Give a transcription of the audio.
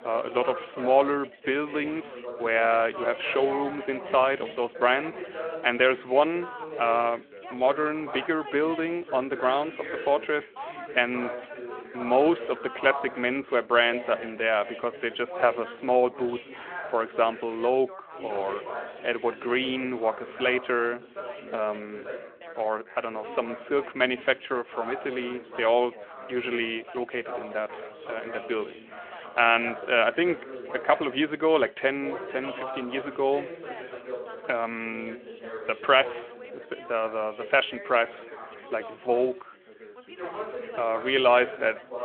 uh, a lot of smaller buildings where you have showrooms inside of those brands and there's one uh, modern bigger building on the grounds of the fortress and most of the classic menswear brands are in there because they just have a small booth for example Loke or edward green walker slater um, or i don't know some silk manufacturer from italy they're all usually located in that uh, in that building and uh, i think a couple of years ago like 10 10 15 years ago um, the press the, the the fashion press like vogue uh, realized that